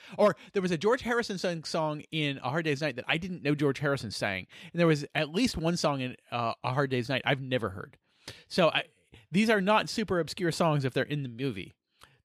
or there was a George Harrison sung song in A Hard Day's Night that I didn't know George Harrison sang, and there was at least one song in uh, A Hard Day's Night I've never heard. So I, these are not super obscure songs if they're in the movie.